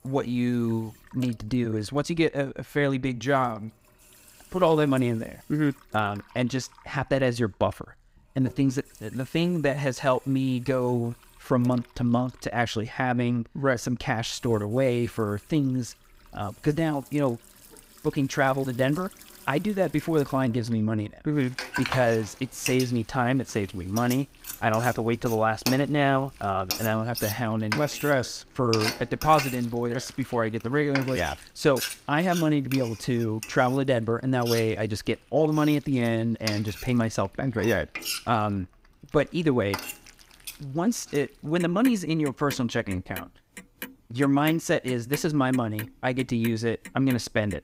what you need to do is once you get a a fairly big job, put all that money in there Mm -hmm. um, and just have that as your buffer. And the things that the thing that has helped me go from month to month to actually having some cash stored away for things because uh, now you know, booking travel to Denver, I do that before the client gives me money now. because it saves me time. It saves me money. I don't have to wait till the last minute now, um, and I don't have to hound in less stress for a deposit invoice before I get the regular invoice. yeah. so I have money to be able to travel to Denver and that way I just get all the money at the end and just pay myself yeah. Um, but either way, once it when the money's in your personal checking account, your mindset is this is my money i get to use it i'm going to spend it